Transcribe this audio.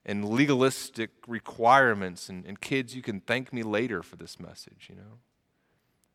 and legalistic requirements. And, and kids, you can thank me later for this message, you know?